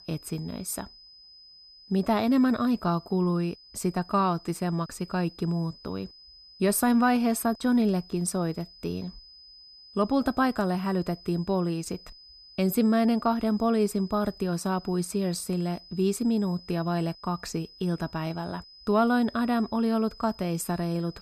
etsinnöissä. Mitä enemmän aikaa kului, sitä kaoottisemmaksi kaikki muuttui, Jossain vaiheessa Johnillekin soitettiin. Lopulta paikalle hälytettiin poliisit. Ensimmäinen kahden poliisin partio saapui Searsille viisi minuuttia vaille kaksi iltapäivällä. Tuolloin Adam oli ollut kateissa reilut